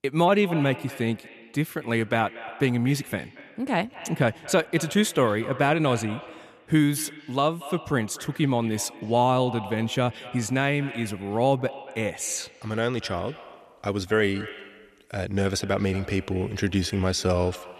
it might even make you think differently about being a music fan. Okay. Okay. So it's a two story about an Aussie whose love for Prince took him on this wild adventure. His name is Rob S. I'm an only child. I was very uh, nervous about meeting people, introducing myself.